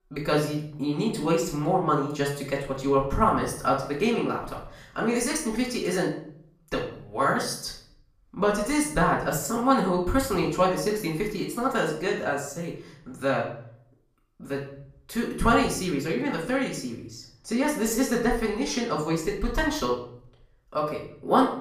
because you you need to waste more money just to get what you were promised out of a gaming laptop. I mean the 1650 isn't the worst, but it is bad. As someone who personally tried the 1650, it's not as good as say the the two, 20 series or even the 30 series. So yes, this is the definition of wasted potential. Okay, one